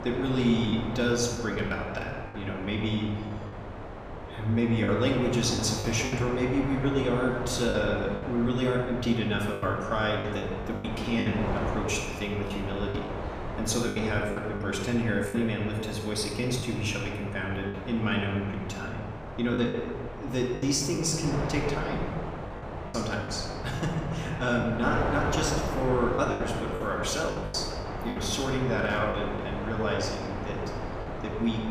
that really does bring about that you know maybe Maybe our language is insufficient, or maybe we really aren't uh, we really aren't emptied enough of our pride that that we can approach the thing with humility. And so then we have in verse 10 here, if any man lift his voice against you, he shall be confounded in mine own due time. you know that that these things can take time sometimes um not not just for others, but for ourselves, you know, sorting that out and and realizing that that we,